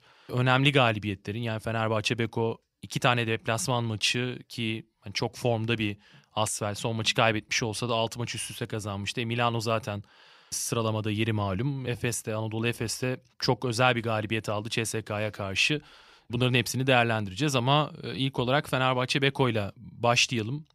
önemli galibiyetlerin. Yani Fenerbahçe-Beko iki tane deplasman maçı ki çok formda bir... Asvel son maçı kaybetmiş olsa da 6 maç üst üste kazanmıştı. Milano zaten sıralamada yeri malum. Efes'te, Anadolu Efes'te çok özel bir galibiyet aldı CSK'ya karşı. Bunların hepsini değerlendireceğiz ama ilk olarak Fenerbahçe-Beko'yla başlayalım.